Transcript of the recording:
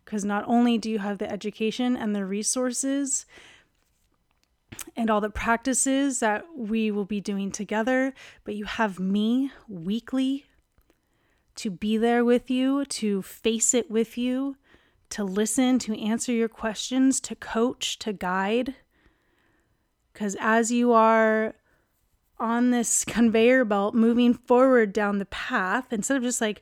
because not only do you have the education and the resources and all the practices that we will be doing together but you have me weekly to be there with you to face it with you to listen to answer your questions to coach to guide cuz as you are on this conveyor belt, moving forward down the path, instead of just like